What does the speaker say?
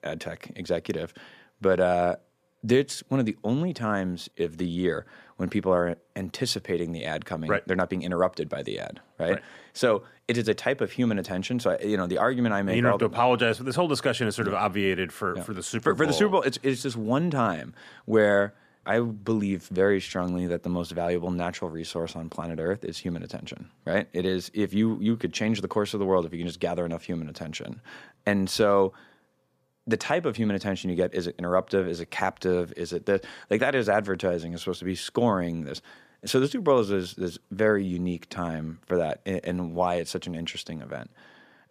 ad tech executive, but. uh it's one of the only times of the year when people are anticipating the ad coming. Right. They're not being interrupted by the ad, right? right? So it is a type of human attention. So I, you know the argument I make. You don't have all, to apologize, but this whole discussion is sort yeah. of obviated for, yeah. for the Super for, Bowl. For the Super Bowl, it's it's just one time where I believe very strongly that the most valuable natural resource on planet Earth is human attention. Right? It is if you you could change the course of the world if you can just gather enough human attention, and so. The type of human attention you get is it interruptive? Is it captive? Is it the, like that is advertising? is supposed to be scoring this. So, the Super Bowl is this very unique time for that and why it's such an interesting event.